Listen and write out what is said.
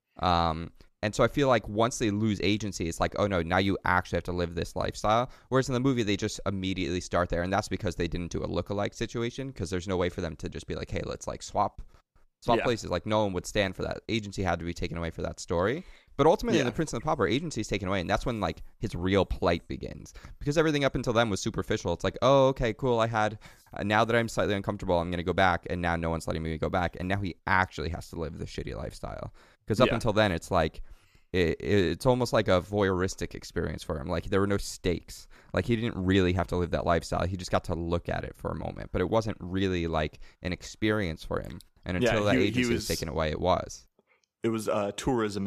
Um, and so I feel like once they lose agency, it's like, oh no, now you actually have to live this lifestyle. Whereas in the movie, they just immediately start there, and that's because they didn't do a lookalike situation because there's no way for them to just be like, hey, let's like swap. Yeah. Places like no one would stand for that agency had to be taken away for that story, but ultimately, yeah. the Prince and the Popper, agency is taken away, and that's when like his real plight begins because everything up until then was superficial. It's like, oh, okay, cool. I had uh, now that I'm slightly uncomfortable, I'm gonna go back, and now no one's letting me go back, and now he actually has to live the shitty lifestyle. Because up yeah. until then, it's like it, it, it's almost like a voyeuristic experience for him, like there were no stakes, like he didn't really have to live that lifestyle, he just got to look at it for a moment, but it wasn't really like an experience for him. And until yeah, that he, agency he was taken away, it was. It was uh, tourism